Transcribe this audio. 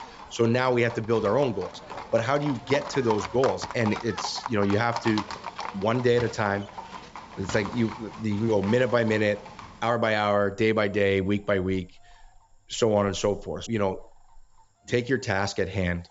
so now we have to build our own goals but how do you get to those goals and it's you know you have to one day at a time it's like you you can go minute by minute hour by hour day by day week by week so on and so forth you know take your task at hand